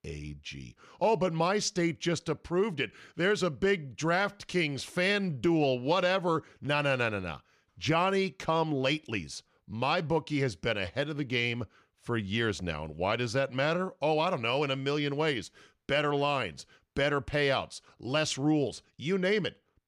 Oh, but my state just approved it. There's a big DraftKings fan duel, whatever. No, no, no, no, no. Johnny, come, latelys. My bookie has been ahead of the game for years now. And why does that matter? Oh, I don't know. In a million ways. Better lines, better payouts, less rules, you name it.